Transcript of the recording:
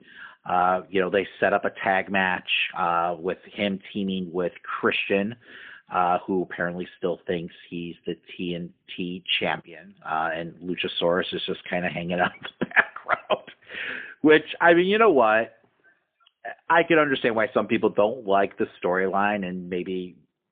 you know they set up a tag match uh, with him teaming with christian uh, who apparently still thinks he's the tnt champion uh, and luchasaurus is just kind of hanging out in the background which i mean you know what i can understand why some people don't like the storyline and maybe